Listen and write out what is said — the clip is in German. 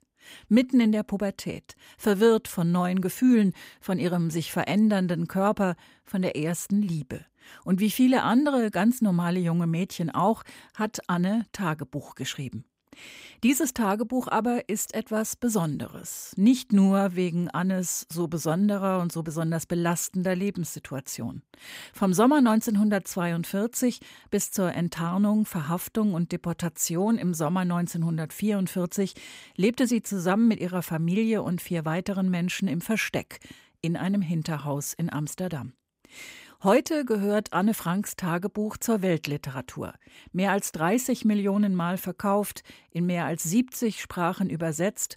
mitten in der Pubertät, verwirrt von neuen Gefühlen, von ihrem sich verändernden Körper, von der ersten Liebe. Und wie viele andere ganz normale junge Mädchen auch, hat Anne Tagebuch geschrieben. Dieses Tagebuch aber ist etwas Besonderes. Nicht nur wegen Annes so besonderer und so besonders belastender Lebenssituation. Vom Sommer 1942 bis zur Enttarnung, Verhaftung und Deportation im Sommer 1944 lebte sie zusammen mit ihrer Familie und vier weiteren Menschen im Versteck in einem Hinterhaus in Amsterdam. Heute gehört Anne Franks Tagebuch zur Weltliteratur. Mehr als 30 Millionen Mal verkauft, in mehr als 70 Sprachen übersetzt